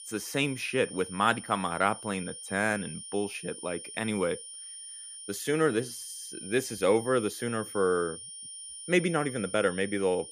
It's the same shit with Madika Kamara playing the ten and bullshit. Like anyway, the sooner this this is over, the sooner for maybe not even the better. Maybe they'll